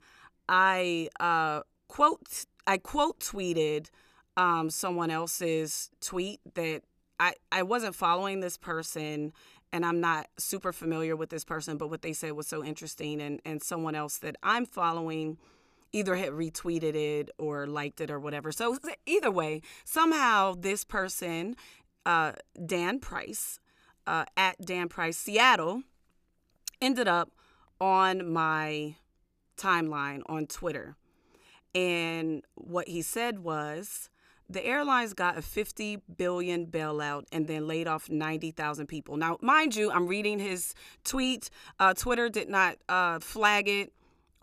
I uh, quote, I quote, tweeted um, someone else's tweet that. I, I wasn't following this person and I'm not super familiar with this person, but what they said was so interesting. And, and someone else that I'm following either had retweeted it or liked it or whatever. So, either way, somehow this person, uh, Dan Price, uh, at Dan Price Seattle, ended up on my timeline on Twitter. And what he said was the airlines got a $50 billion bailout and then laid off 90,000 people. now, mind you, i'm reading his tweet. Uh, twitter did not uh, flag it